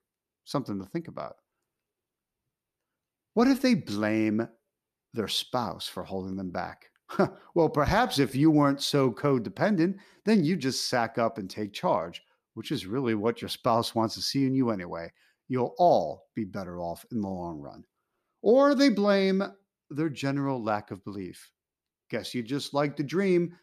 Something to think about. What if they blame their spouse for holding them back? well, perhaps if you weren't so codependent, then you just sack up and take charge, which is really what your spouse wants to see in you anyway. You'll all be better off in the long run. Or they blame their general lack of belief. Guess you just like to dream.